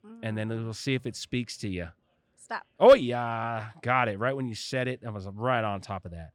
and then we'll see if it speaks to you. Stop. Oh, yeah. Got it. Right when you said it, I was right on top of that.